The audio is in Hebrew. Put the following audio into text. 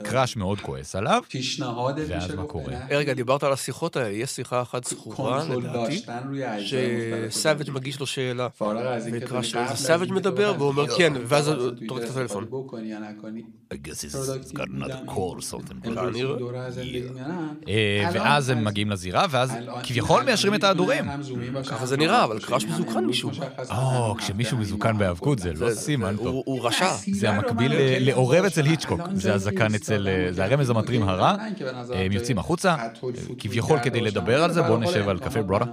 קראש מאוד כועס עליו, ואז מה קורה? רגע, דיברת על השיחות, האלה, יש שיחה אחת זכורה לדעתי, שסוויג' מגיש לו שאלה, וקראש שואל זה סוויג' מדבר, והוא אומר יוא. כן, ואז הוא טורק את הטלפון. I guess he's got another call or something, brother. כאן נראה? Yeah. ואז הם מגיעים לזירה, ואז כביכול מיישרים את ההדורים. ככה זה נראה, אבל קראש מזוקן משום מה. או, כשמישהו מזוקן באבקות זה לא סימן טוב. הוא רשע. זה המקביל לעורב אצל היצ'קוק. זה הזקן אצל, זה הרמז המטרים הרע. הם יוצאים החוצה, כביכול כדי לדבר על זה, בואו נשב על קפה בראדה,